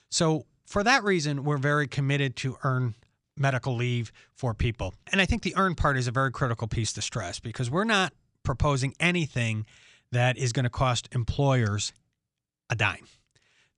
So for that reason, we're very committed to earn medical leave for people. And I think the earn part is a very critical piece to stress because we're not proposing anything that is going to cost employers a dime.